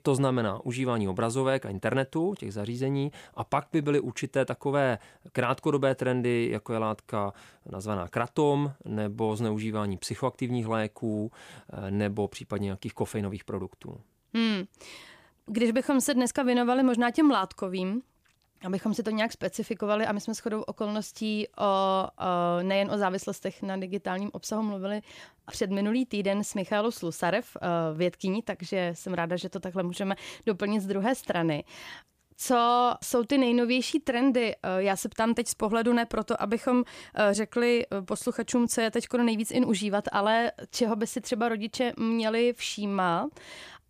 to znamená užívání obrazovek a internetu, těch zařízení. A pak by byly určité takové krátkodobé trendy, jako je látka nazvaná kratom, nebo zneužívání psychoaktivních léků, nebo případně nějakých kofeinových produktů. Hmm. Když bychom se dneska věnovali možná těm látkovým abychom si to nějak specifikovali a my jsme s chodou okolností o, o, nejen o závislostech na digitálním obsahu mluvili před minulý týden s Michalou Slusarev vědkyní, takže jsem ráda, že to takhle můžeme doplnit z druhé strany. Co jsou ty nejnovější trendy? Já se ptám teď z pohledu ne proto, abychom řekli posluchačům, co je teď nejvíc in užívat, ale čeho by si třeba rodiče měli všímat